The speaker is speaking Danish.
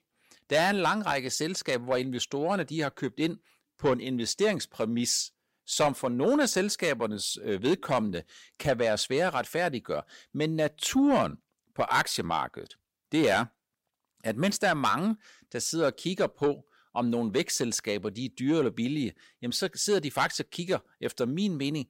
Der er en lang række selskaber, hvor investorerne de har købt ind på en investeringspræmis, som for nogle af selskabernes vedkommende kan være svær at retfærdiggøre. Men naturen på aktiemarkedet, det er, at mens der er mange, der sidder og kigger på, om nogle vækstselskaber, de er dyre eller billige, jamen så sidder de faktisk og kigger efter min mening